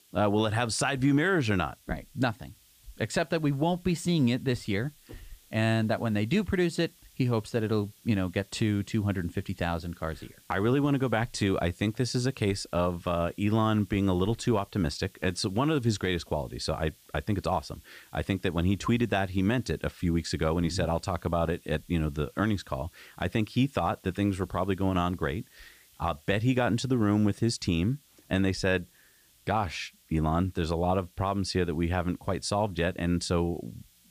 Uh, will it have side view mirrors or not? Right. Nothing. Except that we won't be seeing it this year and that when they do produce it, he hopes that it'll, you know, get to two hundred and fifty thousand cars a year. I really want to go back to. I think this is a case of uh, Elon being a little too optimistic. It's one of his greatest qualities. So I, I think it's awesome. I think that when he tweeted that, he meant it a few weeks ago when he mm-hmm. said, "I'll talk about it at, you know, the earnings call." I think he thought that things were probably going on great. I uh, bet he got into the room with his team and they said, "Gosh, Elon, there's a lot of problems here that we haven't quite solved yet," and so.